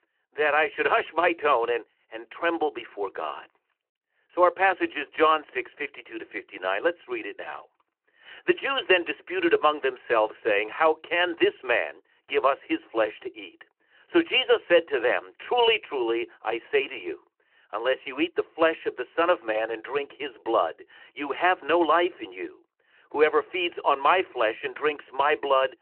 that I should hush my tone and, and tremble before God. So our passage is John six, fifty two to fifty nine. Let's read it now. The Jews then disputed among themselves, saying, How can this man give us his flesh to eat? So Jesus said to them, Truly, truly, I say to you, unless you eat the flesh of the Son of Man and drink his blood, you have no life in you. Whoever feeds on my flesh and drinks my blood